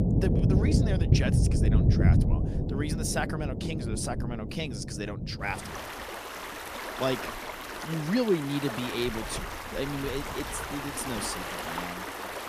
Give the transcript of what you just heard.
the reason they're the jets is because they don't draft well the reason the sacramento kings are the sacramento kings is because they don't draft well like you really need to be able to i mean it, it's it, it's no secret man